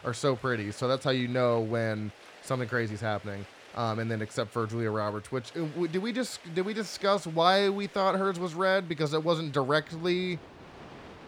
are so pretty. So that's how you know when something crazy is happening. Um, and then except for Julia Roberts, which did we just did we discuss why we thought hers was red because it wasn't directly